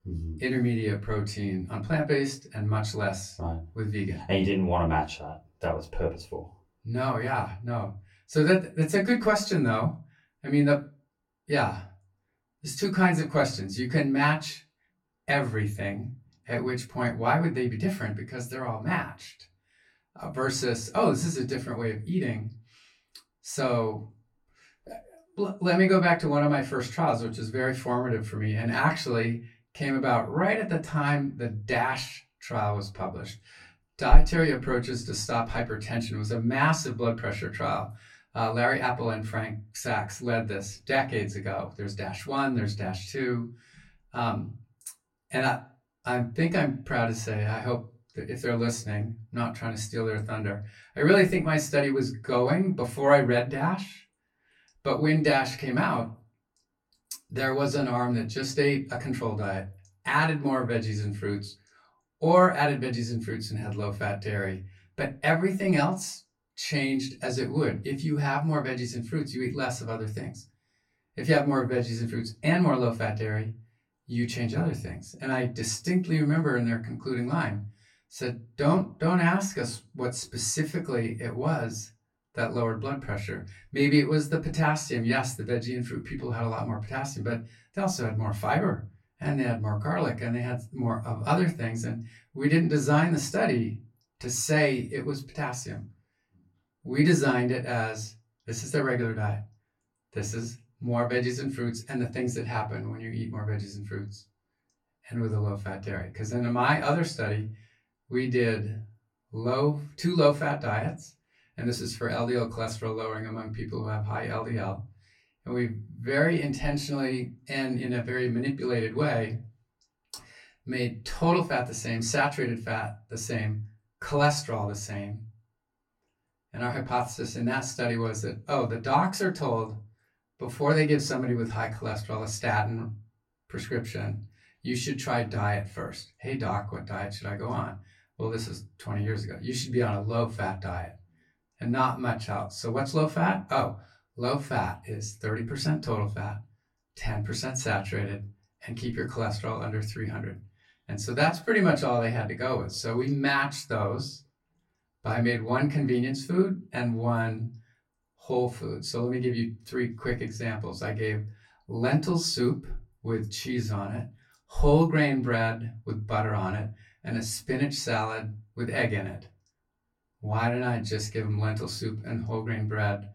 Mm-hmm. Intermediate protein on plant based and much less right. with vegan, and you didn't want to match that. That was purposeful. No, yeah, no. So that that's a good question, though. I mean, the yeah, there's two kinds of questions. You can match everything. At which point, why would they be different? Because they're all matched. Uh, versus, oh, this is a different way of eating. So, l- let me go back to one of my first trials, which was very formative for me, and actually came about right at the time the dash trial was published dietary approaches to stop hypertension was a massive blood pressure trial uh, larry apple and frank sachs led this decades ago there's dash one there's dash two um, and I, I think i'm proud to say i hope that if they're listening I'm not trying to steal their thunder i really think my study was going before i read dash but when dash came out there was an arm that just ate a controlled diet, added more veggies and fruits, or added veggies and fruits and had low-fat dairy. But everything else changed as it would. If you have more veggies and fruits, you eat less of other things. If you have more veggies and fruits and more low-fat dairy, you change other things. And I distinctly remember, in their concluding line, said, "Don't, don't ask us what specifically it was." That lowered blood pressure. Maybe it was the potassium. Yes, the veggie and fruit people had a lot more potassium, but they also had more fiber and they had more garlic and they had more of other things. And we didn't design the study to say it was potassium. We designed it as this is their regular diet. This is more veggies and fruits, and the things that happen when you eat more veggies and fruits and with a low-fat dairy. Because in my other study, we did low two low-fat diets. And this is for LDL cholesterol lowering among people who have high LDL. And we very intentionally and in a very manipulated way made total fat the same, saturated fat the same, cholesterol the same. And our hypothesis in that study was that oh, the docs are told before they give somebody with high cholesterol a statin prescription, you should try diet first. Hey, doc, what diet should I go on? Well, this is 20 years ago. You should be on a low fat diet. And not much else. So what's low fat? Oh, low fat is 30% total fat, 10% saturated, and keep your cholesterol under 300. And so that's pretty much all they had to go with. So we matched those by I made one convenience food and one whole food. So let me give you three quick examples. I gave lentil soup with cheese on it, whole grain bread with butter on it, and a spinach salad with egg in it. Why didn't I just give them lentil soup and whole grain bread